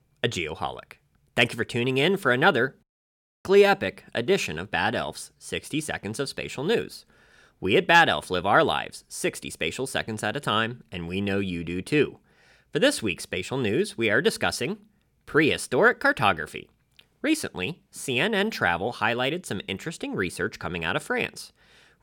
a geoholic thank you for tuning in for another historically epic edition of bad elf's 60 seconds of spatial news we at bad elf live our lives 60 spatial seconds at a time and we know you do too for this week's spatial news we are discussing prehistoric cartography recently cnn travel highlighted some interesting research coming out of france